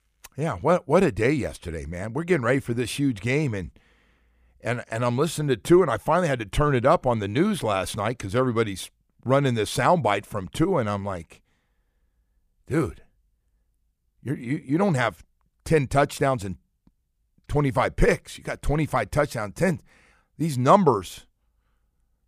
yeah. What what a day yesterday, man. We're getting ready for this huge game and and and I'm listening to two, and I finally had to turn it up on the news last night because everybody's running this soundbite from two, and I'm like dude you're, you you don't have 10 touchdowns and 25 picks you got 25 touchdowns and 10 these numbers